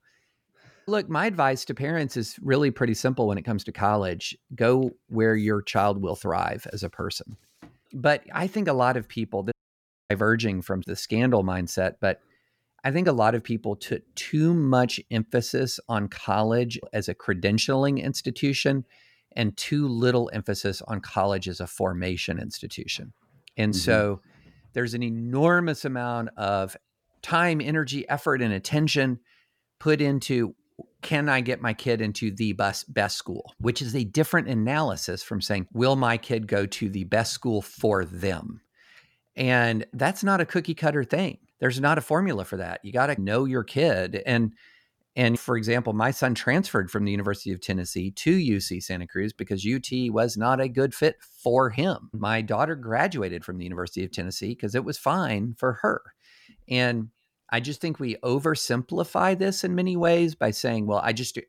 Look, my advice to parents is really pretty simple when it comes to college go where your child will thrive as a person. But I think a lot of people, this diverging from the scandal mindset, but I think a lot of people took too much emphasis on college as a credentialing institution and too little emphasis on college as a formation institution. And Mm -hmm. so there's an enormous amount of time, energy, effort, and attention put into can i get my kid into the best school which is a different analysis from saying will my kid go to the best school for them and that's not a cookie cutter thing there's not a formula for that you got to know your kid and and for example my son transferred from the university of tennessee to uc santa cruz because ut was not a good fit for him my daughter graduated from the university of tennessee cuz it was fine for her and I just think we oversimplify this in many ways by saying, well, I just do